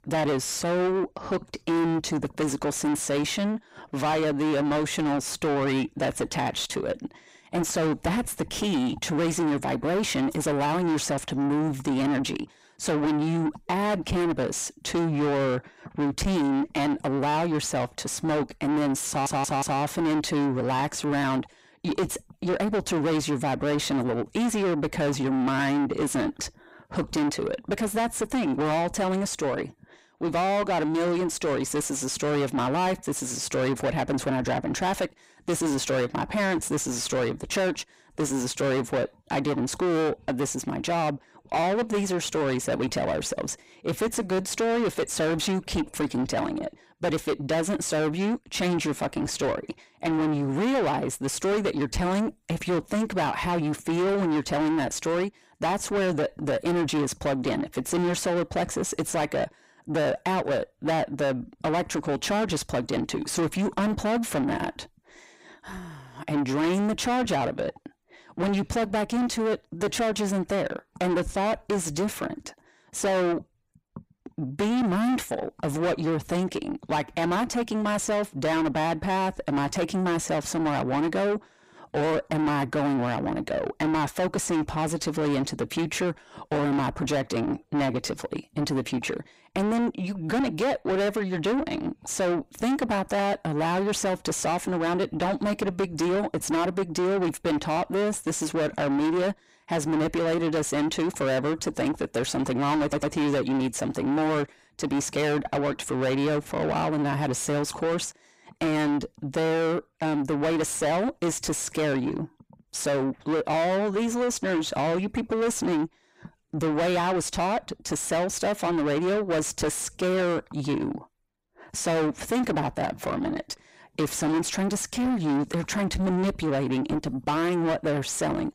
that is so hooked into the physical sensation via the emotional story that's attached to it. And so that's the key to raising your vibration is allowing yourself to move the energy. So when you add cannabis to your routine and allow yourself to smoke and then soften into relax around, it's you're able to raise your vibration a little easier because your mind isn't hooked into it. Because that's the thing. We're all telling a story. We've all got a million stories. This is a story of my life. This is a story of what happens when I drive in traffic. This is a story of my parents. This is a story of the church. This is a story of what I did in school. This is my job. All of these are stories that we tell ourselves. If it's a good story, if it serves you, keep freaking telling it. But if it doesn't serve you, change your fucking story. And when you realize the story that you're telling, if you'll think about how you feel when you're telling that story, that's where the, the energy is plugged in. If it's in your solar plexus, it's like a the outlet that the electrical charge is plugged into. So if you unplug from that and drain the charge out of it, when you plug back into it, the charge isn't there. And the thought is different. So be mindful of what you're thinking. Like, am I taking myself down a bad path? Am I taking myself somewhere I want to go, or am I going where I want to go? Am I focusing positively into the future, or am I projecting negatively into the future? And then you're gonna get whatever you're doing. So, think about that. Allow yourself to soften around it. Don't make it a big deal. It's not a big deal. We've been taught this. This is what our media has manipulated us into forever to think that there's something wrong with you that you need something more to be scared i worked for radio for a while and i had a sales course and they're, um, the way to sell is to scare you so all these listeners all you people listening the way i was taught to sell stuff on the radio was to scare you so think about that for a minute if someone's trying to scare you they're trying to manipulating into buying what they're selling